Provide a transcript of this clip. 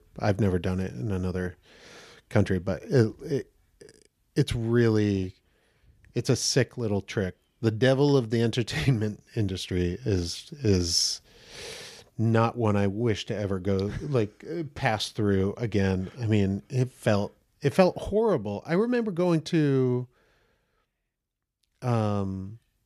I've never done it in another country. But it, it it's really it's a sick little trick. The devil of the entertainment industry is is not one I wish to ever go like pass through again. I mean, it felt it felt horrible. I remember going to um.